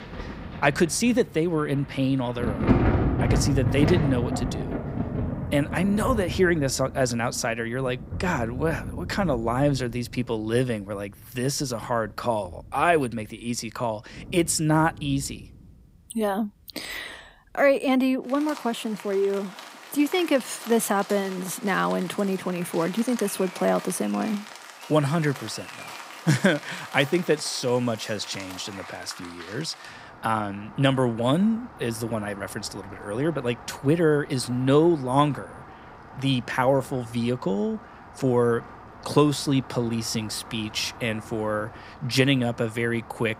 I, I could see that they were in pain all their own. I could see that they didn't know what to do. And I know that hearing this as an outsider, you're like, God, what, what kind of lives are these people living? We're like, this is a hard call. I would make the easy call. It's not easy. Yeah. All right, Andy, one more question for you. Do you think if this happens now in 2024, do you think this would play out the same way? 100% no. I think that so much has changed in the past few years. Um, number one is the one I referenced a little bit earlier, but like Twitter is no longer the powerful vehicle for closely policing speech and for ginning up a very